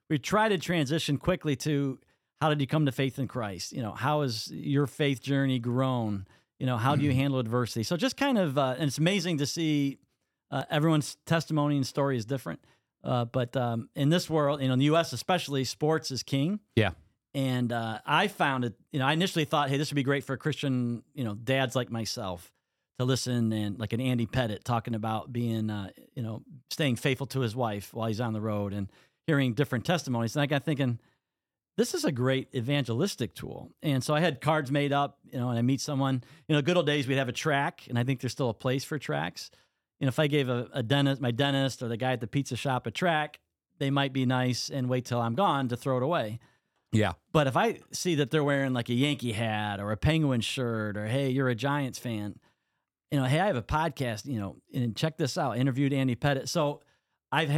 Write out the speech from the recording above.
we try to transition quickly to how did you come to faith in Christ? You know, how has your faith journey grown? You know, how mm-hmm. do you handle adversity? So just kind of, uh, and it's amazing to see uh, everyone's testimony and story is different. Uh, but um, in this world, you know, in the U S especially sports is king. Yeah. And uh, I found it, you know, I initially thought, hey, this would be great for Christian, you know, dads like myself to listen and like an Andy Pettit talking about being, uh, you know, staying faithful to his wife while he's on the road and hearing different testimonies. And I got thinking, this is a great evangelistic tool. And so I had cards made up, you know, and I meet someone, you know, good old days, we'd have a track and I think there's still a place for tracks. And if I gave a, a dentist, my dentist or the guy at the pizza shop a track, they might be nice and wait till I'm gone to throw it away. Yeah. But if I see that they're wearing like a Yankee hat or a Penguin shirt, or hey, you're a Giants fan, you know, hey, I have a podcast, you know, and check this out interviewed Andy Pettit. So I've